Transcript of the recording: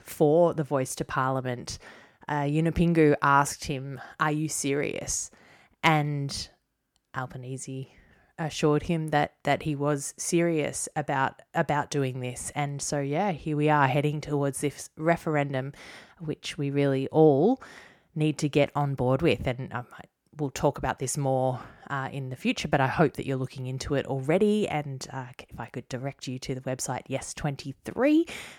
for the voice to Parliament uh, unipingu asked him are you serious and albanese assured him that that he was serious about about doing this and so yeah here we are heading towards this referendum which we really all need to get on board with and um, I might We'll talk about this more uh, in the future, but I hope that you're looking into it already and uh, if I could direct you to the website yes twenty